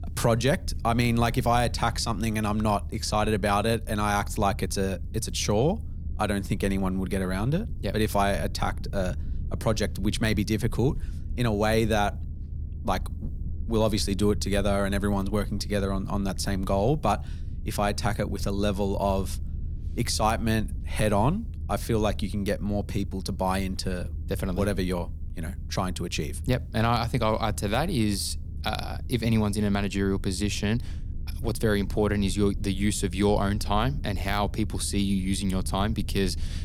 project. I mean, like if I attack something and I'm not excited about it, and I act like it's a it's a chore, I don't think anyone would get around it. Yep. But if I attacked a, a project which may be difficult in a way that, like, we'll obviously do it together and everyone's working together on on that same goal, but if I attack it with a level of excitement head on i feel like you can get more people to buy into definitely whatever you're you know trying to achieve yep and i, I think i'll add to that is uh, if anyone's in a managerial position what's very important is your the use of your own time and how people see you using your time because